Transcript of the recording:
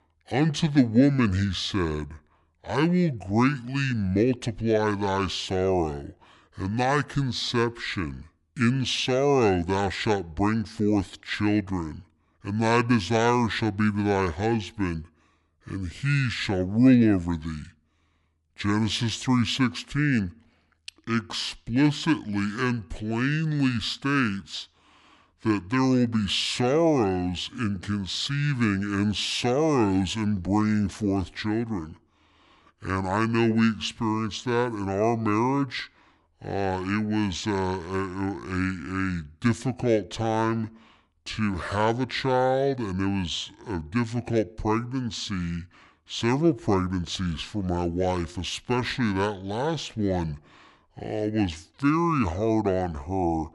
Unto the woman he said, "I will greatly multiply thy sorrow and thy conception. In sorrow thou shalt bring forth children, and thy desire shall be to thy husband, and he shall rule over thee." Genesis three sixteen. Explicitly and plainly states that there will be sorrows in conceiving and sorrows in bringing forth children. And I know we experienced that in our marriage. Uh, it was uh, a, a a, difficult time to have a child and it was a difficult pregnancy, several pregnancies for my wife, especially that last one uh, was very hard on her.